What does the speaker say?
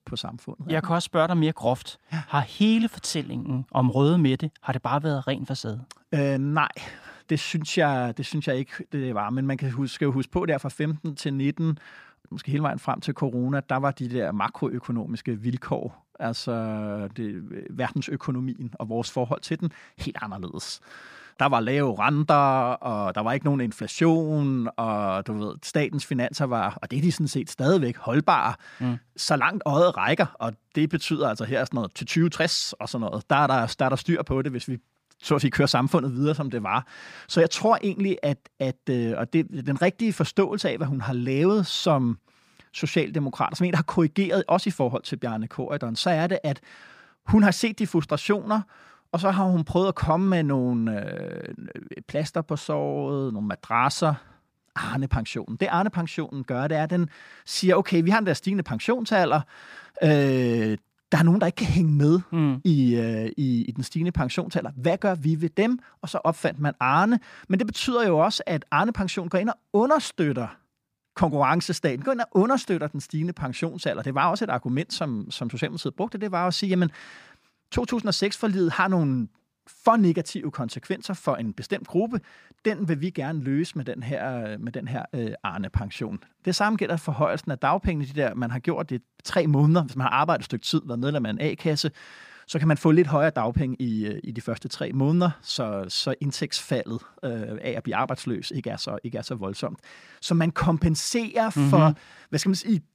på samfundet. Jeg kan også spørge dig mere groft. Ja. Har hele fortællingen om røde med det, har det bare været ren facade? Øh, nej. Det synes, jeg, det synes jeg ikke, det var. Men man kan huske, skal huske på, der fra 15 til 19, måske hele vejen frem til corona, der var de der makroøkonomiske vilkår, altså det, verdensøkonomien og vores forhold til den, helt anderledes. Der var lave renter, og der var ikke nogen inflation, og du ved, statens finanser var, og det er de sådan set stadigvæk, holdbare. Mm. Så langt øjet rækker, og det betyder altså her er sådan noget, til 2060 og sådan noget, der er der, der er styr på det, hvis vi så at de kører køre samfundet videre, som det var. Så jeg tror egentlig, at, at, at og det, den rigtige forståelse af, hvad hun har lavet som socialdemokrat, og som en, der har korrigeret også i forhold til Bjarne K. så er det, at hun har set de frustrationer, og så har hun prøvet at komme med nogle øh, plaster på såret, nogle madrasser, Arne-pensionen. Det Arne-pensionen gør, det er, at den siger, okay, vi har en der stigende pensionsalder, øh, der er nogen, der ikke kan hænge med mm. i, øh, i, i den stigende pensionsalder. Hvad gør vi ved dem? Og så opfandt man Arne. Men det betyder jo også, at Arne Pension går ind og understøtter konkurrencestaten, går ind og understøtter den stigende pensionsalder. Det var også et argument, som, som Socialdemokratiet brugte. Det var at sige, at 2006-forlidet har nogle for negative konsekvenser for en bestemt gruppe, den vil vi gerne løse med den her, med den her øh, Arne Pension. Det samme gælder forhøjelsen af dagpengene, de der, man har gjort det tre måneder, hvis man har arbejdet et stykke tid, været medlem af en A-kasse, så kan man få lidt højere dagpenge i, i de første tre måneder, så, så indtægtsfaldet øh, af at blive arbejdsløs ikke er så, ikke er så voldsomt. Så man kompenserer mm-hmm. for, hvad skal man